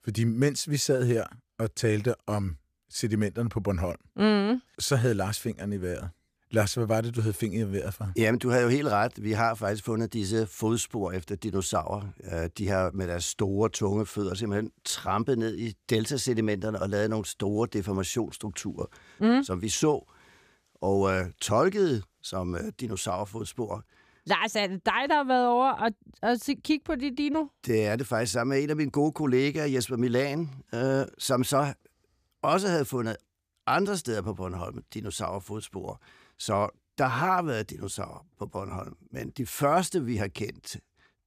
Fordi mens vi sad her og talte om sedimenterne på Bornholm, mm-hmm. så havde Lars fingrene i vejret. Lars, hvad var det, du havde fingeren at fra? Jamen, du havde jo helt ret. Vi har faktisk fundet disse fodspor efter dinosaurer. De har med deres store, tunge fødder simpelthen trampet ned i sedimenterne og lavet nogle store deformationsstrukturer, mm-hmm. som vi så og uh, tolkede som dinosaurfodspor. Lars, er det dig, der har været over og kigge på de dino? Det er det faktisk, sammen med en af mine gode kollegaer, Jesper Milan, uh, som så også havde fundet andre steder på Bornholm dinosaurfodspor. Så der har været dinosaurer på Bornholm, men de første, vi har kendt,